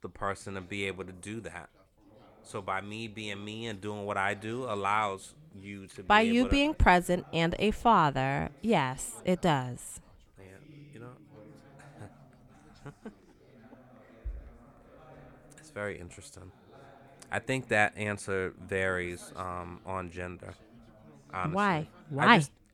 the person to be able to do that. So, by me being me and doing what I do allows you to. be By able you to... being present and a father, yes, it does. Yeah, you know, it's very interesting. I think that answer varies um on gender. Honestly. Why? Why I just,